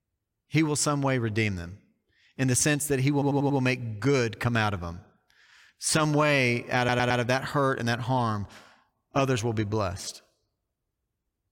He will some way redeem them in the sense that He will make good come out of them, some way out of that hurt and that harm. Others will be blessed.